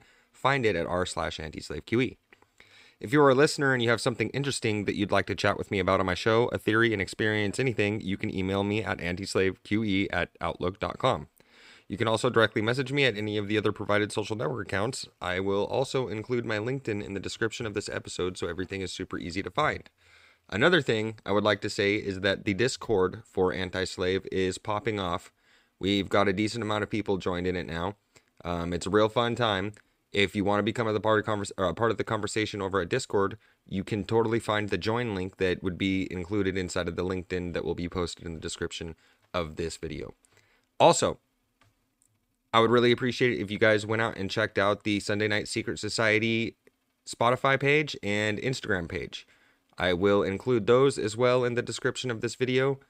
find it at r-slash-antislaveqe if you are a listener and you have something interesting that you'd like to chat with me about on my show a theory an experience anything you can email me at qe at outlook.com you can also directly message me at any of the other provided social network accounts i will also include my linkedin in the description of this episode so everything is super easy to find another thing i would like to say is that the discord for anti-slave is popping off we've got a decent amount of people joined in it now um, it's a real fun time if you want to become a part, of converse, or a part of the conversation over at discord you can totally find the join link that would be included inside of the linkedin that will be posted in the description of this video also I would really appreciate it if you guys went out and checked out the Sunday Night Secret Society Spotify page and Instagram page. I will include those as well in the description of this video,